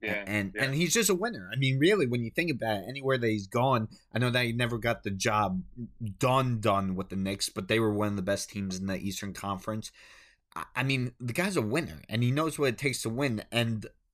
yeah, yeah. and he's just a winner. I mean, really, when you think about it, anywhere that he's gone, I know that he never got the job done done with the Knicks, but they were one of the best teams in the Eastern Conference i mean, the guy's a winner and he knows what it takes to win, and